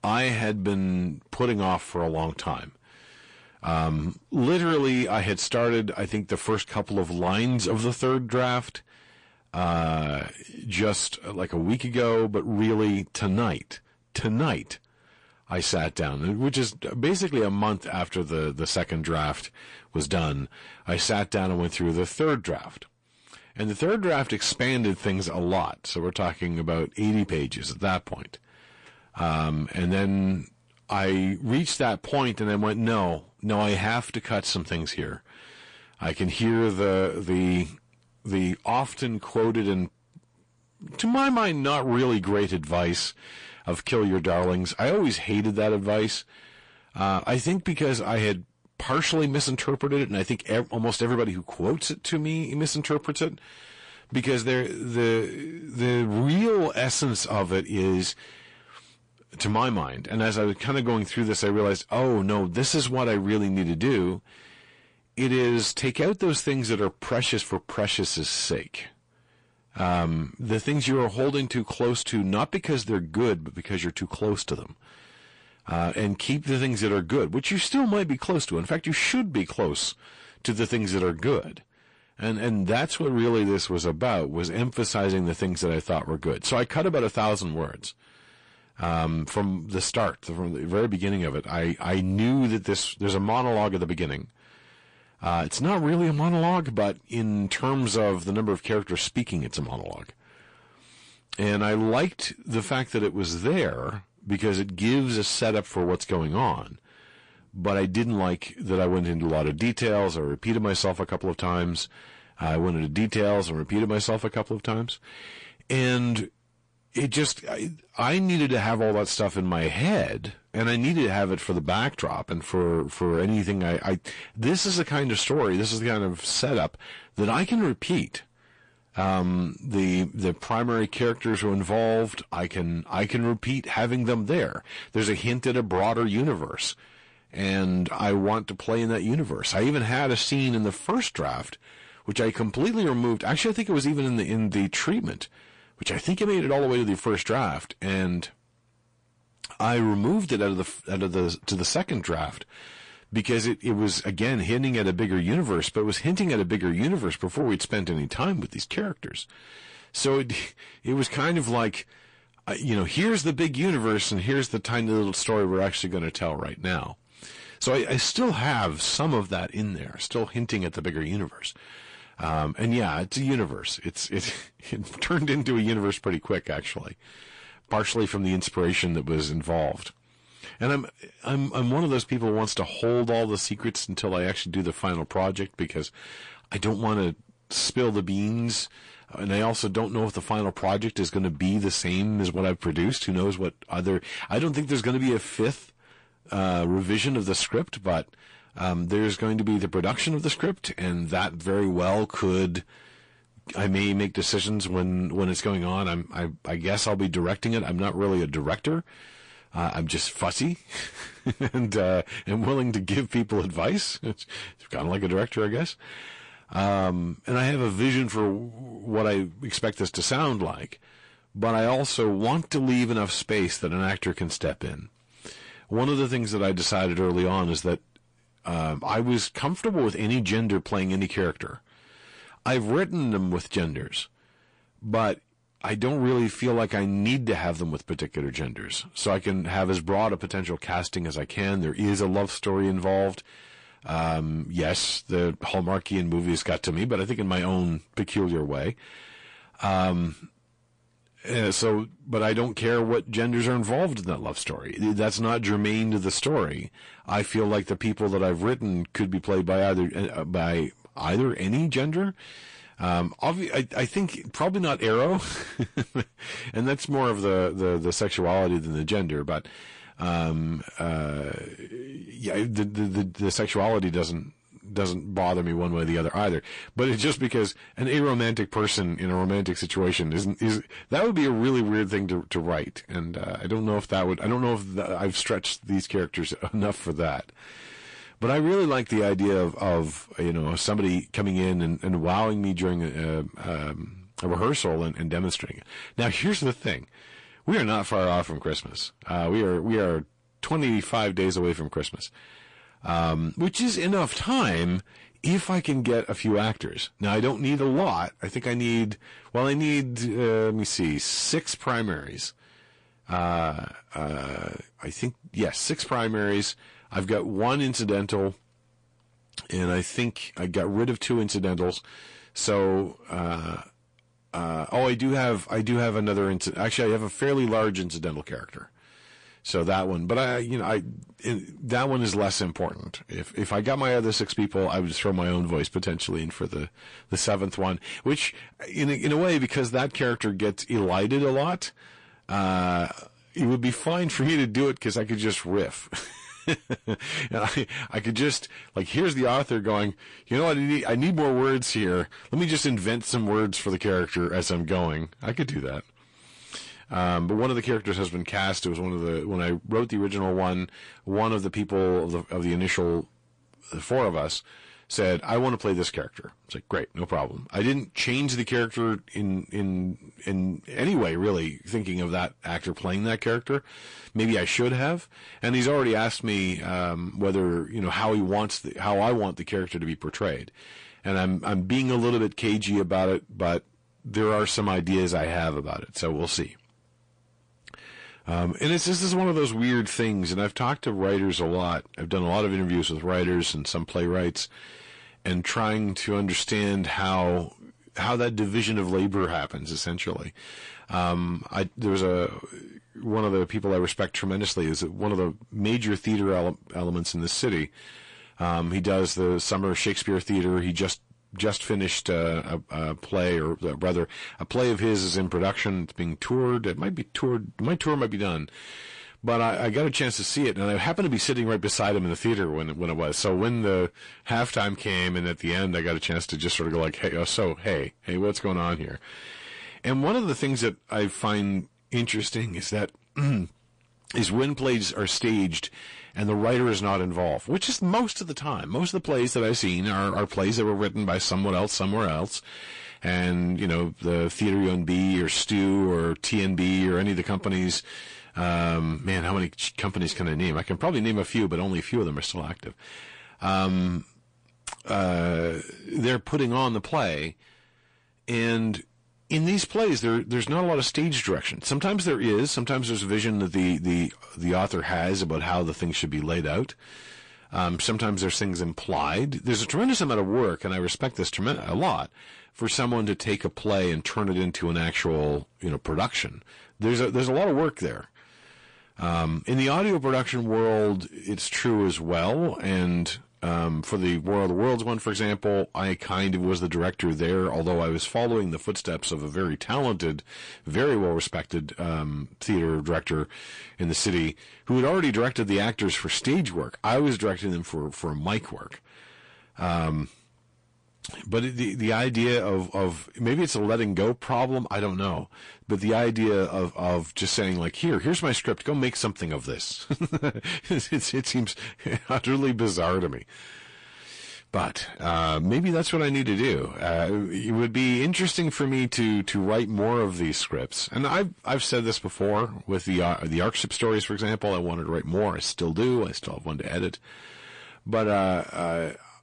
I had been putting off for a long time. Um, literally, i had started, i think, the first couple of lines of the third draft uh, just like a week ago, but really tonight. tonight, i sat down, which is basically a month after the, the second draft was done, i sat down and went through the third draft. and the third draft expanded things a lot, so we're talking about 80 pages at that point. Um, and then i reached that point and i went, no, no i have to cut some things here i can hear the the the often quoted and to my mind not really great advice of kill your darlings i always hated that advice uh, i think because i had partially misinterpreted it and i think ev- almost everybody who quotes it to me misinterprets it because there the the real essence of it is to my mind, and as I was kind of going through this, I realized, oh no, this is what I really need to do. It is take out those things that are precious for precious sake, um, the things you are holding too close to, not because they're good, but because you're too close to them, uh, and keep the things that are good, which you still might be close to. In fact, you should be close to the things that are good, and and that's what really this was about was emphasizing the things that I thought were good. So I cut about a thousand words. Um, from the start, from the very beginning of it i I knew that this there 's a monologue at the beginning uh, it 's not really a monologue, but in terms of the number of characters speaking it 's a monologue and I liked the fact that it was there because it gives a setup for what 's going on but i didn 't like that I went into a lot of details, I repeated myself a couple of times, I went into details and repeated myself a couple of times and it just—I I needed to have all that stuff in my head, and I needed to have it for the backdrop and for for anything. I, I this is a kind of story, this is the kind of setup that I can repeat. Um, the The primary characters who are involved. I can I can repeat having them there. There's a hint at a broader universe, and I want to play in that universe. I even had a scene in the first draft, which I completely removed. Actually, I think it was even in the in the treatment. Which I think it made it all the way to the first draft, and I removed it out of the out of the to the second draft because it it was again hinting at a bigger universe, but it was hinting at a bigger universe before we'd spent any time with these characters. So it it was kind of like you know here's the big universe and here's the tiny little story we're actually going to tell right now. So I, I still have some of that in there, still hinting at the bigger universe. Um, and yeah it's a universe it's it, it turned into a universe pretty quick actually, partially from the inspiration that was involved and i'm i'm I'm one of those people who wants to hold all the secrets until I actually do the final project because I don't want to spill the beans and I also don't know if the final project is gonna be the same as what I've produced who knows what other I don't think there's gonna be a fifth uh revision of the script but um, there's going to be the production of the script, and that very well could. I may make decisions when when it's going on. I'm I, I guess I'll be directing it. I'm not really a director. Uh, I'm just fussy and uh, and willing to give people advice. It's, it's kind of like a director, I guess. Um, and I have a vision for what I expect this to sound like, but I also want to leave enough space that an actor can step in. One of the things that I decided early on is that. Um, I was comfortable with any gender playing any character. I've written them with genders, but I don't really feel like I need to have them with particular genders. So I can have as broad a potential casting as I can. There is a love story involved. Um, yes, the Hallmarkian movies got to me, but I think in my own peculiar way. Um uh, so, but I don't care what genders are involved in that love story. That's not germane to the story. I feel like the people that I've written could be played by either uh, by either any gender. Um, obvi- I I think probably not Arrow, and that's more of the the the sexuality than the gender. But um uh, yeah, the the the, the sexuality doesn't. Doesn't bother me one way or the other either, but it's just because an aromantic person in a romantic situation is is that would be a really weird thing to to write, and uh, I don't know if that would I don't know if the, I've stretched these characters enough for that, but I really like the idea of of you know somebody coming in and, and wowing me during a, a, um, a rehearsal and, and demonstrating. it. Now, here's the thing: we are not far off from Christmas. Uh, we are we are twenty five days away from Christmas. Um, which is enough time if I can get a few actors. Now I don't need a lot. I think I need well I need uh, let me see, six primaries. Uh, uh I think yes, yeah, six primaries. I've got one incidental and I think I got rid of two incidentals. So uh uh oh I do have I do have another incident actually I have a fairly large incidental character. So that one, but I, you know, I, in, that one is less important. If if I got my other six people, I would throw my own voice potentially in for the, the seventh one, which in a, in a way, because that character gets elided a lot, uh, it would be fine for me to do it because I could just riff. you know, I, I could just, like, here's the author going, you know what? I need? I need more words here. Let me just invent some words for the character as I'm going. I could do that. Um, but one of the characters has been cast. It was one of the when I wrote the original one. One of the people of the, of the initial the four of us said, "I want to play this character." It's like great, no problem. I didn't change the character in, in in any way, really. Thinking of that actor playing that character, maybe I should have. And he's already asked me um, whether you know how he wants the, how I want the character to be portrayed, and I'm I'm being a little bit cagey about it, but there are some ideas I have about it, so we'll see. Um, and it's, this is one of those weird things. And I've talked to writers a lot. I've done a lot of interviews with writers and some playwrights and trying to understand how, how that division of labor happens essentially. Um, I, there was a, one of the people I respect tremendously is one of the major theater elements in this city. Um, he does the summer Shakespeare theater. He just just finished a, a, a play, or rather, a play of his is in production. It's being toured. It might be toured. My tour might be done, but I, I got a chance to see it, and I happened to be sitting right beside him in the theater when when it was. So when the halftime came, and at the end, I got a chance to just sort of go like, "Hey, oh, so hey, hey, what's going on here?" And one of the things that I find interesting is that. Is when plays are staged and the writer is not involved, which is most of the time. Most of the plays that I've seen are, are plays that were written by someone else somewhere else. And, you know, the Theatre UNB or Stu or TNB or any of the companies. Um, man, how many companies can I name? I can probably name a few, but only a few of them are still active. Um, uh, they're putting on the play and. In these plays, there there's not a lot of stage direction. Sometimes there is. Sometimes there's a vision that the the, the author has about how the thing should be laid out. Um, sometimes there's things implied. There's a tremendous amount of work, and I respect this trem- a lot for someone to take a play and turn it into an actual you know production. There's a there's a lot of work there. Um, in the audio production world, it's true as well and. Um, for the War of the Worlds one, for example, I kind of was the director there, although I was following the footsteps of a very talented very well respected um, theater director in the city who had already directed the actors for stage work I was directing them for for mic work. Um, but the the idea of of maybe it's a letting go problem. I don't know. But the idea of of just saying like here, here's my script. Go make something of this. it, it it seems utterly bizarre to me. But uh, maybe that's what I need to do. Uh, it would be interesting for me to to write more of these scripts. And I've I've said this before with the uh, the Arkship stories, for example. I wanted to write more. I still do. I still have one to edit. But